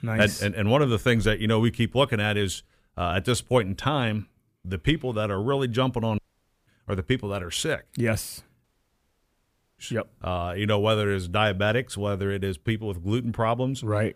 Nice. And and, and one of the things that you know we keep looking at is uh, at this point in time, the people that are really jumping on are the people that are sick. Yes issues yep, uh, you know whether it is diabetics whether it is people with gluten problems